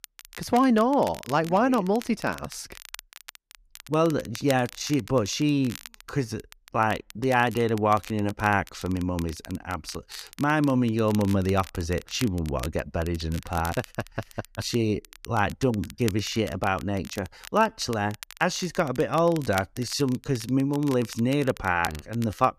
why not? Like why not multitask? Well, yeah, she. But she, cause like the idea of walking in a park for my mum is an absolute. My mum and your mum are the opposite. She won't want to get buried in a park. she like don't give a shit about nature. Well, actually, as she's got a bit older, there's some because my mum lives near a park, mm. and the